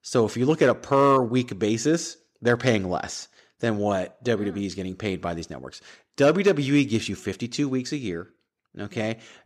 So if you look at a per week basis, they're paying less than what WWE is getting paid by these networks. WWE gives you 52 weeks a year. Okay.